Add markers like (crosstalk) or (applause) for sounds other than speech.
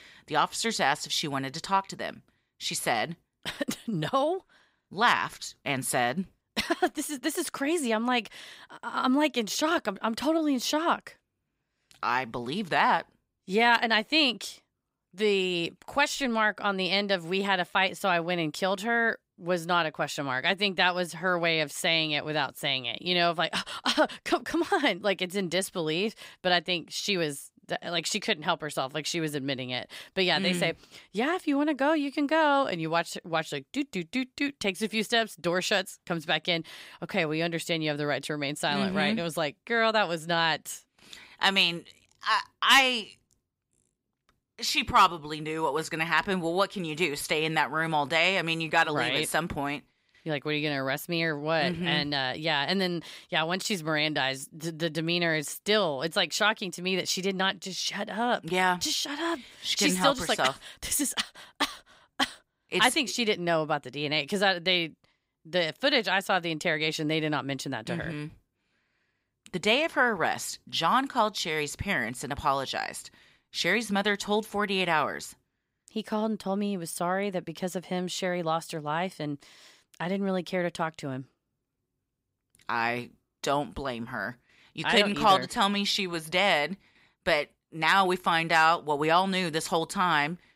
the officers asked if she wanted to talk to them. She said, (laughs) No, laughed and said, (laughs) this, is, this is crazy. I'm like, I'm like in shock. I'm, I'm totally in shock. I believe that. Yeah. And I think the question mark on the end of we had a fight, so I went and killed her was not a question mark. I think that was her way of saying it without saying it. You know, if like oh, oh, come, come on, like it's in disbelief, but I think she was like she couldn't help herself like she was admitting it. But yeah, mm-hmm. they say, "Yeah, if you want to go, you can go." And you watch watch like do do do do takes a few steps, door shuts, comes back in. Okay, we well, understand you have the right to remain silent, mm-hmm. right? And it was like, "Girl, that was not I mean, I I she probably knew what was going to happen well what can you do stay in that room all day i mean you gotta right. leave at some point you're like what are you going to arrest me or what mm-hmm. and uh, yeah and then yeah once she's mirandized the, the demeanor is still it's like shocking to me that she did not just shut up yeah just shut up she, she didn't she's still help just herself. like ah, this is ah, ah, ah. i think she didn't know about the dna because they the footage i saw of the interrogation they did not mention that to mm-hmm. her the day of her arrest john called Sherry's parents and apologized Sherry's mother told 48 hours. He called and told me he was sorry that because of him, Sherry lost her life, and I didn't really care to talk to him. I don't blame her. You couldn't call to tell me she was dead, but now we find out what we all knew this whole time